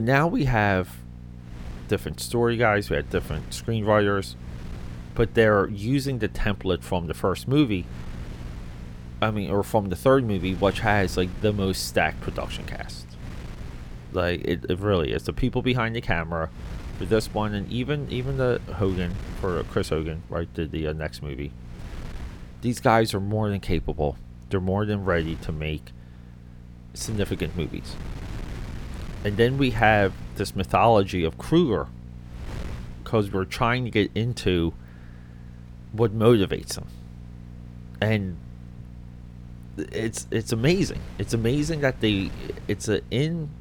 now we have different story guys, we had different screenwriters. But they're using the template from the first movie. I mean, or from the third movie, which has like the most stacked production cast. Like, it, it really is. The people behind the camera for this one and even even the Hogan for Chris Hogan, right? The, the next movie. These guys are more than capable, they're more than ready to make significant movies. And then we have this mythology of Kruger because we're trying to get into. What motivates them, and it's it's amazing. It's amazing that they it's a in